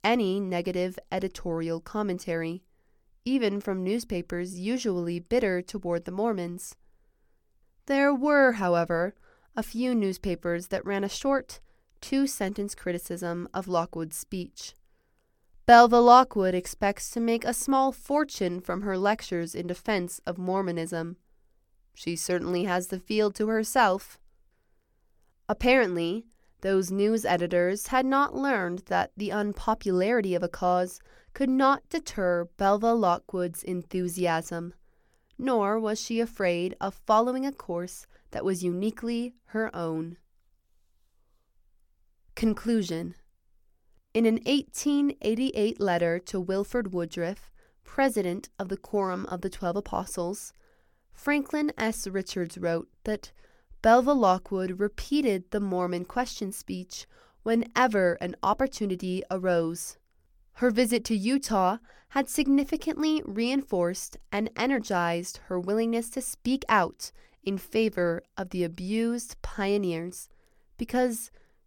any negative editorial commentary, even from newspapers usually bitter toward the Mormons. There were, however, a few newspapers that ran a short, Two sentence criticism of Lockwood's speech. Belva Lockwood expects to make a small fortune from her lectures in defense of Mormonism. She certainly has the field to herself. Apparently, those news editors had not learned that the unpopularity of a cause could not deter Belva Lockwood's enthusiasm, nor was she afraid of following a course that was uniquely her own. Conclusion In an 1888 letter to Wilford Woodruff, president of the Quorum of the Twelve Apostles, Franklin S. Richards wrote that Belva Lockwood repeated the Mormon Question speech whenever an opportunity arose. Her visit to Utah had significantly reinforced and energized her willingness to speak out in favor of the abused pioneers, because